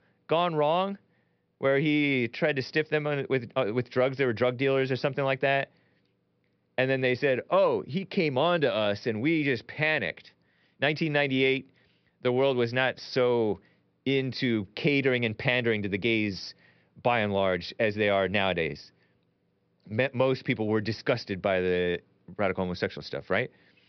gone wrong where he tried to stiff them with, uh, with drugs? They were drug dealers or something like that. And then they said, oh, he came on to us and we just panicked. 1998, the world was not so into catering and pandering to the gays. By and large, as they are nowadays. Most people were disgusted by the radical homosexual stuff, right?